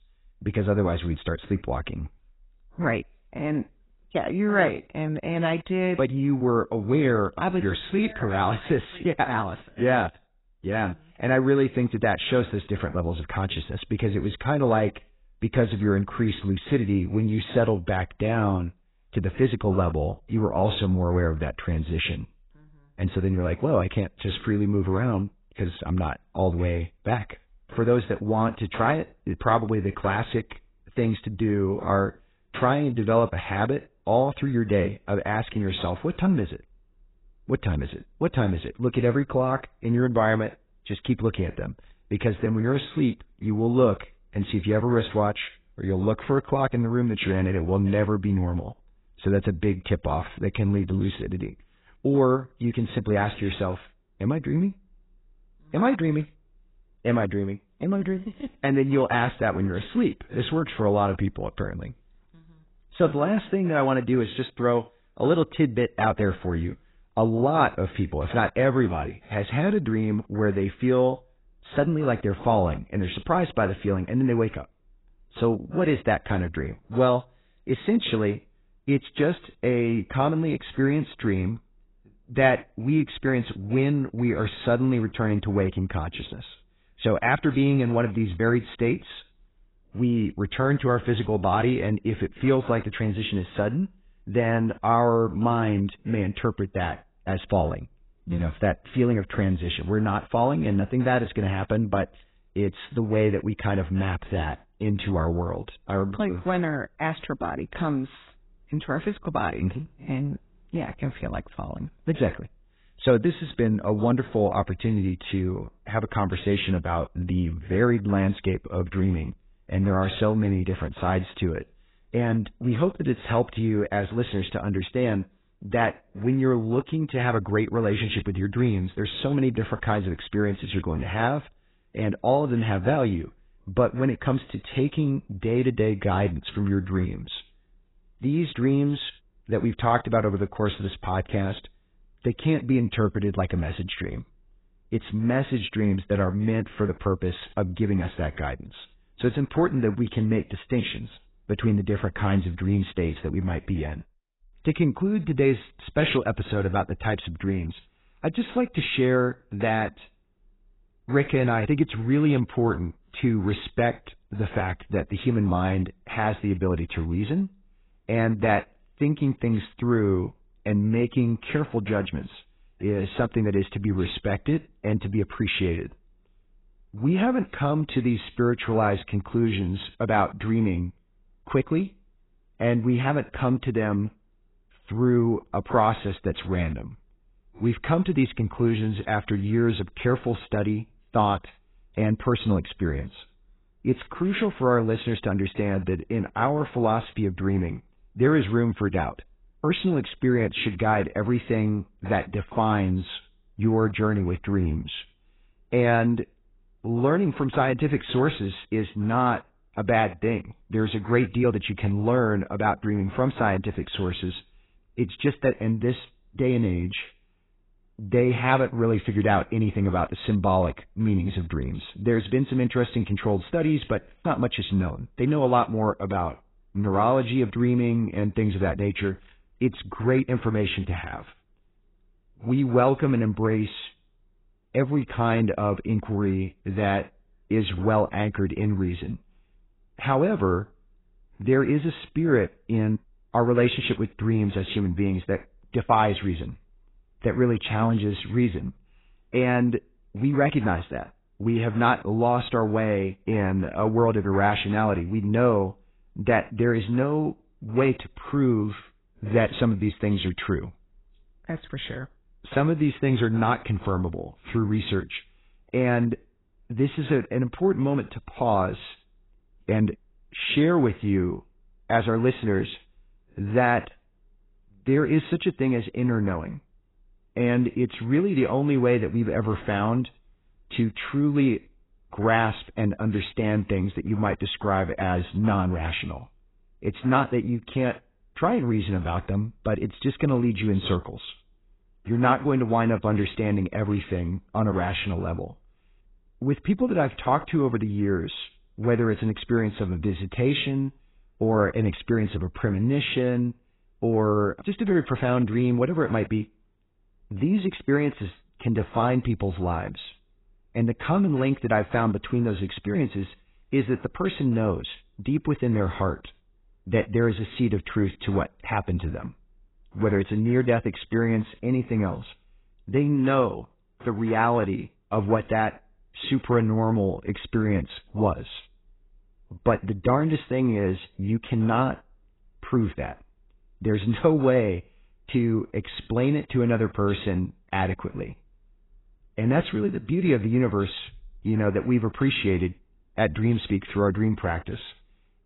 because otherwise we'd start sleepwalking right and yeah, you're right. And and I did. But you were aware of your sleep, paralysis. Of sleep yeah. paralysis. Yeah. Yeah. Mm-hmm. And I really think that that shows this different levels of consciousness because it was kind of like because of your increased lucidity when you settled back down to the physical level, you were also more aware of that transition. Mm-hmm. And so then you're like, well, I can't just freely move around because I'm not all the way back. For those that want to try it, probably the classic things to do are try and develop a habit. All through your day of asking yourself, what time is it? What time is it? What time is it? Look at every clock in your environment, just keep looking at them. Because then when you're asleep, you will look and see if you have a wristwatch, or you'll look for a clock in the room that you're in, and it will never be normal. So that's a big tip off that can lead to lucidity. Or you can simply ask yourself, Am I dreaming? Am I dreaming? Am I dreaming? Am I dreaming? and then you'll ask that when you're asleep. This works for a lot of people, apparently. So, the last thing that I want to do is just throw a little tidbit out there for you. A lot of people, if not everybody, has had a dream where they feel suddenly like they're falling and they're surprised by the feeling and then they wake up. So, what is that kind of dream? Well, essentially, it's just a commonly experienced dream that we experience when we are suddenly returning to waking consciousness. So, after being in one of these varied states, we return to our physical body. And if it feels like the transition is sudden, then our mind may interpret that as falling. Mm-hmm. You know, it's that feeling of transition. We're not falling and nothing bad is going to happen, but it's the way that we kind of map that into our world. I remember like when our astral body comes into our physical body mm-hmm. and yeah, it can feel like falling. Exactly. So, this has been a wonderful opportunity to have a conversation about the varied landscape of dreaming. And there are so many different sides to it. And we hope that it's helped you as listeners to understand that when you're looking to have a great relationship with your dreams, there's so many different kinds of experiences you're going to have, and all of them have value. But when it comes to taking day to day guidance from your dreams, these dreams that we've talked about over the course of this podcast, they can't be interpreted like a message dream. It's message dreams that are meant for the purpose of giving us that guidance so it's important that we can make distinctions between the different kinds of dream states that we might be in to conclude today's special episode about the types of dreams i'd just like to share that rick and i think it's really important to respect the fact that the human mind has the ability to reason and that thinking things through and making careful judgments is something that is to be respected and to be appreciated we haven't come to these spiritualized conclusions about dreaming quickly, and we haven't come to them through a process that's random. We've come to these conclusions after years of careful study, thought, and personal experience. It's crucial for our listeners to understand that in our philosophy of dreaming, there is room for doubt. Personal experience should guide everything that defines your journey with dreams. And Learning from scientific sources is not a bad thing. There's a great deal that you can learn about dreaming from scientific sources. It's just that in this day and age, they haven't really figured out anything about the symbolic meanings of dreams. There's been some interesting controlled studies, but not much is known. They know a lot more about neurology of dreaming and things of that nature. It's great information to have. We welcome and embrace. Every kind of inquiry that is well anchored in reason. However, there is a spirit in our relationship with dreams as human beings that defies reason, that really challenges reason. And we recognize that. We have not lost our way in a world of irrationality. We know that there is no way to prove that some of these things are true. That's for sure. Some of these things are not confirmable through research. And this is a, an important moment to pause and share with you, as our listeners, that there is such a thing as inner knowing. And it's really the only way that we've ever found to truly grasp and understand things that you might describe as non rational. It's not that you can't try and reason about them, but it's just going to lead you in circles. You're not going to wind up understanding everything on a rational level. With people that I've talked to over the years, whether it's an experience of a visitation or an experience of a premonition or just a very profound dream, whatever it might be, these experiences can define people's lives. And the common link that I've found between those experiences is that the person knows deep within their heart that there is a seed of truth to what happened to them. Whether it's a near death experience, anything else, they know the reality of what that supranormal experience was. But the darndest thing is, you cannot prove that. There's no way to explain it to another person adequately. And that's really the beauty of the universe, you know, that we've appreciated at DreamSpeak through our dream practice,